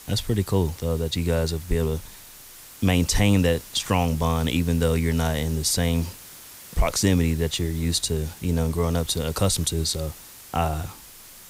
pretty cool, though, that you guys have been able to maintain that strong bond, even though you're not in the same. Proximity that you're used to, you know, growing up to accustomed to. So,